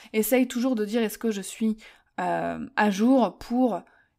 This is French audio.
essaye toujours de dire est-ce que je suis euh, à jour pour